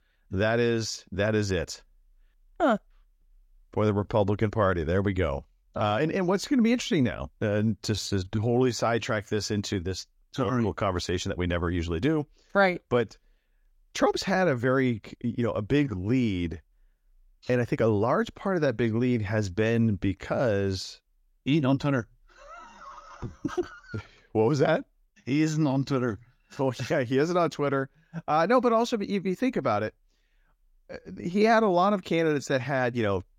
That is that is it huh. for the Republican Party. There we go. Uh, and and what's going to be interesting now? Uh, and just to totally sidetrack this into this little conversation that we never usually do, right? But. Trump's had a very, you know, a big lead, and I think a large part of that big lead has been because he's on Twitter. what was that? He isn't on Twitter. Oh, so, yeah, he isn't on Twitter. Uh, no, but also if you think about it, he had a lot of candidates that had, you know,